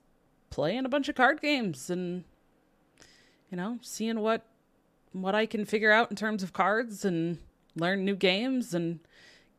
playing a bunch of card games and you know, seeing what what I can figure out in terms of cards and learn new games and